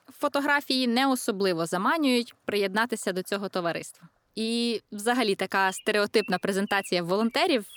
фотографії не особливо заманюють приєднатися до цього товариства і, взагалі, така стереотипна презентація волонтерів,